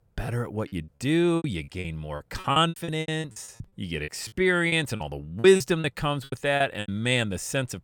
better at what you do, you gain more confidence, you get experience and all the wisdom that comes with that and man, the sense of